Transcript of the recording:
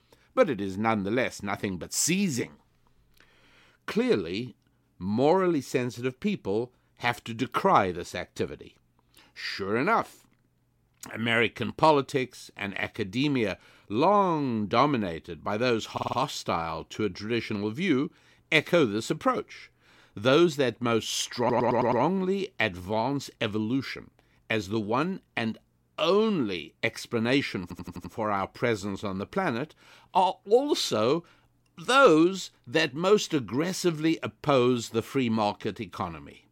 but it is nonetheless nothing but seizing. Clearly, morally sensitive people have to decry this activity. Sure enough, American politics and academia. Long dominated by those hostile to a traditional view, echo this approach. Those that most strongly advance evolution as the one and only explanation for our presence on the planet are also those that most aggressively oppose the free market economy.